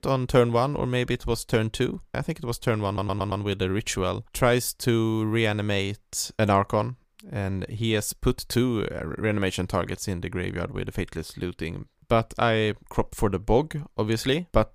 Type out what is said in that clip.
on turn one, or maybe it was turn two. I think it was turn one with a ritual tries to reanimate an archon, and he has put two reanimation targets in the graveyard with a fatalist looting. But I crop for the bog, obviously. But